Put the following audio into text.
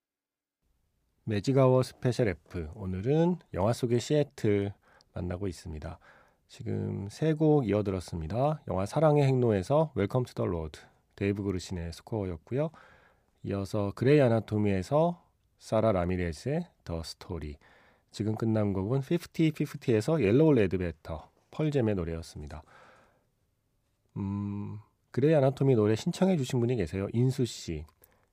매직아워 스페셜 F. 오늘은 영화 속의 시애틀 만나고 있습니다. 지금 세곡 이어들었습니다. 영화 사랑의 행로에서 웰컴 투더 로드, 데이브 그루신의 스코어였고요. 이어서 그레이 아나토미에서 사라 라미레스의 더 스토리. 지금 끝난 곡은 5050에서 옐로우 레드베터, 펄잼의 노래였습니다. 음, 그레이 아나토미 노래 신청해 주신 분이 계세요. 인수씨.